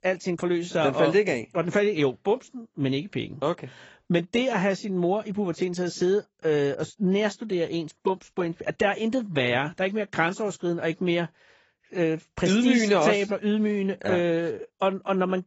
alting alt sig. Den faldt og, ikke af? Og den faldt i, Jo, bumsen, men ikke penge. Okay. Men det at have sin mor i puberteten til at sidde øh, og nærstudere ens bums på ens... At der er intet værre. Der er ikke mere grænseoverskridende, og ikke mere øh, præstigstabler, ydmygende. Også. ydmygende ja. øh, og, og når man